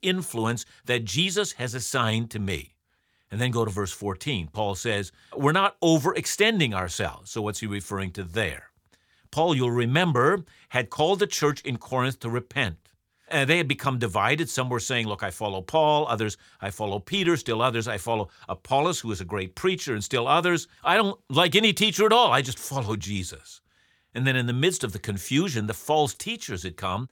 influence that Jesus has assigned to me. And then go to verse 14. Paul says, We're not overextending ourselves. So, what's he referring to there? Paul, you'll remember, had called the church in Corinth to repent. And they had become divided. Some were saying, Look, I follow Paul. Others, I follow Peter. Still others, I follow Apollos, who is a great preacher, and still others. I don't like any teacher at all. I just follow Jesus. And then, in the midst of the confusion, the false teachers had come